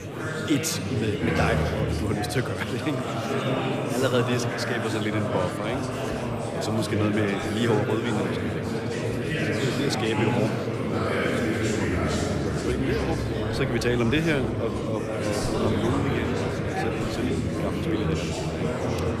et med, med, dig, og, og du har lyst til at gøre det. Ikke? Allerede det skaber sådan lidt en buffer, ikke? Og så måske noget med, lige over rødvin er måske heller ikke det bedste sted, vel? Altså mere, mere at skabe et rum, sådan ligesom, hvor man kan sige, at når vi går ind i det her rum, så kan vi tale om det her, og, og, og, og når vi går ud igen, så er det, så er det de gamle spilleregler, der gælder, ikke?